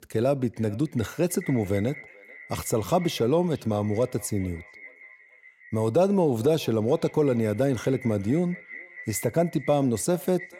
בהתנגדות נחרצת ומובנת, אך צלחה בשלום את מהמורת הציניות. מעודד מהעובדה שלמרות הכל אני עדיין חלק מהדיון, הסתכנתי פעם נוספת